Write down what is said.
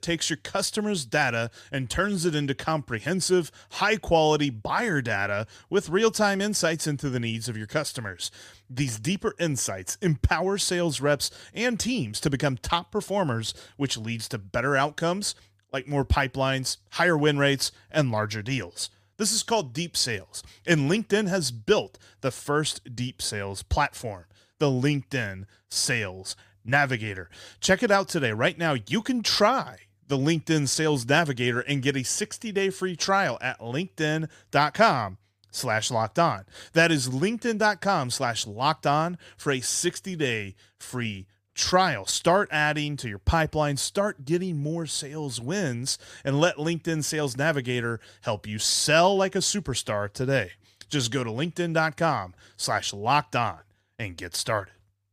takes your customers' data and turns it into comprehensive, high quality buyer data with real time insights into the needs of your customers. These deeper insights empower sales reps and teams to become top performers, which leads to better outcomes. Like more pipelines, higher win rates, and larger deals. This is called deep sales. And LinkedIn has built the first deep sales platform, the LinkedIn Sales Navigator. Check it out today. Right now, you can try the LinkedIn Sales Navigator and get a 60 day free trial at LinkedIn.com slash locked on. That is LinkedIn.com slash locked on for a 60 day free trial. Trial start adding to your pipeline, start getting more sales wins, and let LinkedIn Sales Navigator help you sell like a superstar today. Just go to linkedin.com slash locked on and get started.